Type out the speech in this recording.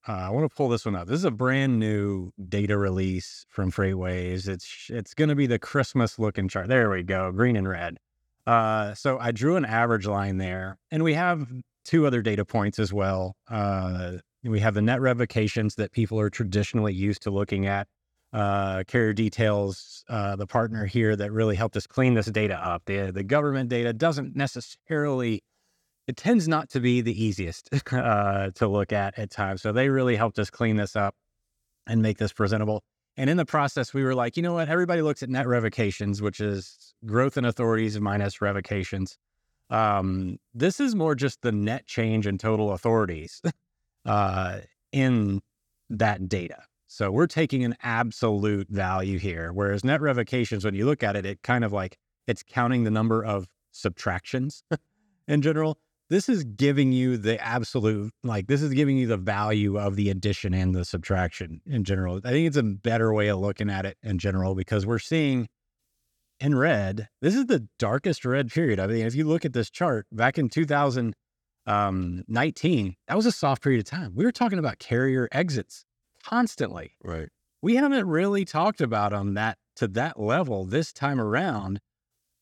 uh, i want to pull this one up this is a brand new data release from freightways it's it's going to be the christmas looking chart there we go green and red uh so i drew an average line there and we have two other data points as well uh we have the net revocations that people are traditionally used to looking at uh carrier details uh, the partner here that really helped us clean this data up The the government data doesn't necessarily it tends not to be the easiest uh, to look at at times. So they really helped us clean this up and make this presentable. And in the process, we were like, you know what? Everybody looks at net revocations, which is growth in authorities minus revocations. Um, this is more just the net change in total authorities uh, in that data. So we're taking an absolute value here. Whereas net revocations, when you look at it, it kind of like it's counting the number of subtractions in general this is giving you the absolute like this is giving you the value of the addition and the subtraction in general. I think it's a better way of looking at it in general because we're seeing in red, this is the darkest red period. I mean if you look at this chart back in 2019, that was a soft period of time. We were talking about carrier exits constantly right We haven't really talked about on that to that level this time around,